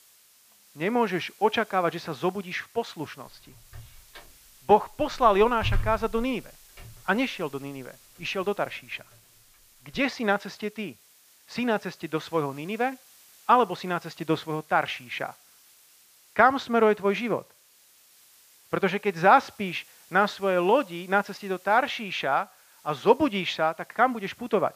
Nemôžeš očakávať, že sa zobudíš v poslušnosti. Boh poslal Jonáša kázať do Ninive. A nešiel do Ninive, išiel do Taršíša. Kde si na ceste ty? Si na ceste do svojho Ninive? Alebo si na ceste do svojho Taršíša? Kam smeruje tvoj život? Pretože keď zaspíš na svoje lodi, na ceste do Taršíša a zobudíš sa, tak kam budeš putovať?